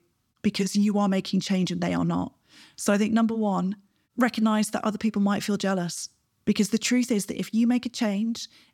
because you are making change and they are not. So, I think number 1, recognize that other people might feel jealous because the truth is that if you make a change,